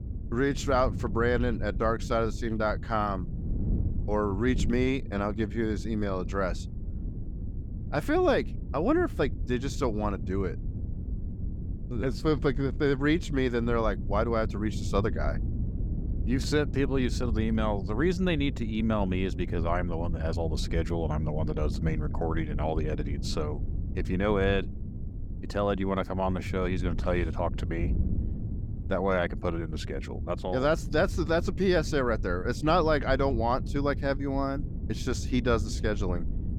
reach out for brandon at com, or reach me and i'll give you this email address i feel like i wonder if like they just don't want to do it if, like, if they reach me then they're like why do i have to reach this other guy you sent people you sent them the email the reason they need to email me is because i'm the one that has all the schedule and i'm the one that does the main recording and all the editing so if you know ed you tell ed you want to come on the show he's going to tell you to talk to me that way i can put it in the schedule that's all yeah, that's that's that's a, that's a psa right there it's not like i don't want to like have you on it's just he does the scheduling